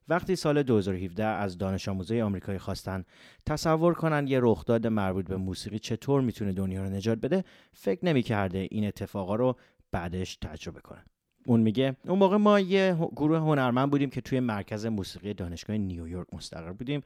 وقتی سال 2017 از دانش آموزای آمریکایی خواستن تصور کنن یه رخداد مربوط به موسیقی چطور میتونه دنیا رو نجات بده فکر نمیکرده این اتفاقا رو بعدش تجربه کنن اون میگه اون موقع ما یه گروه هنرمند بودیم که توی مرکز موسیقی دانشگاه نیویورک مستقر بودیم